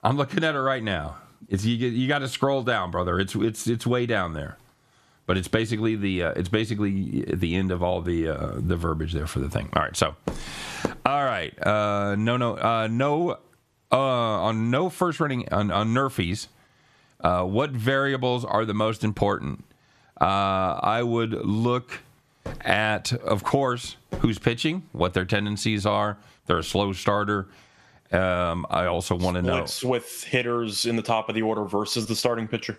I'm looking at it right now. It's, you you got to scroll down, brother. It's it's it's way down there, but it's basically the uh, it's basically the end of all the uh, the verbiage there for the thing. All right, so all right, uh, no no uh, no uh, on no first running on on Nerfies, Uh What variables are the most important? Uh, I would look at, of course, who's pitching, what their tendencies are. They're a slow starter. Um, I also want to Splits know with hitters in the top of the order versus the starting pitcher.